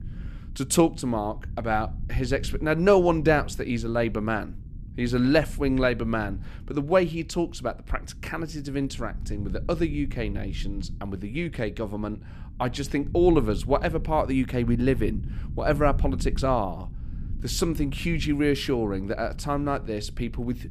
To Talk to Mark about his expert, now, no one doubts that he's a labor man he's a left-wing labor man, but the way he talks about the practicalities of interacting with the other UK nations and with the UK government, I just think all of us, whatever part of the UK we live in, whatever our politics are, there's something hugely reassuring that at a time like this, people with